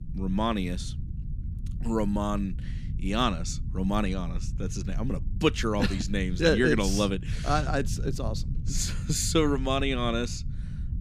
Romanianus. Romanianus. Romanianus. That's his name. I'm going to butcher all these names. yeah, and you're going to love it. I, I, it's, it's awesome. So, so Romanianus